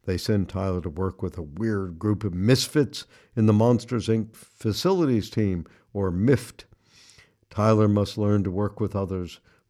They send Tyler to work with a weird group of misfits in the Monsters Inc. facilities team, or MIFT. Tyler must learn to work with others